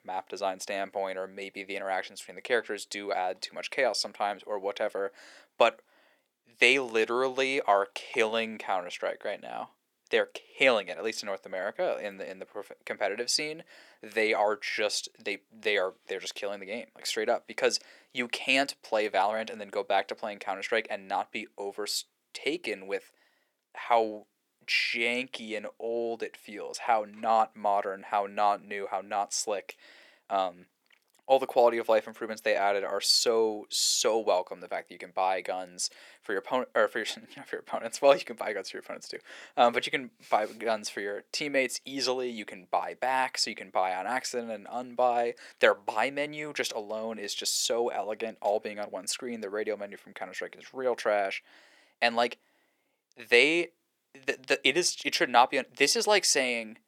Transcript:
map design standpoint or maybe the interactions between the characters do add too much chaos sometimes or whatever but they literally are killing counter strike right now they're killing it at least in north america in the in the competitive scene they are just they they are they're just killing the game like straight up because you can't play valorant and then go back to playing counter strike and not be overtaken with how janky and old it feels! How not modern! How not new! How not slick! Um, all the quality of life improvements they added are so so welcome. The fact that you can buy guns for your opponent or for your, for your opponents, well, you can buy guns for your opponents too. Um, but you can buy guns for your teammates easily. You can buy back, so you can buy on accident and unbuy. Their buy menu just alone is just so elegant, all being on one screen. The radio menu from Counter Strike is real trash, and like they the, the, it is it should not be un- this is like saying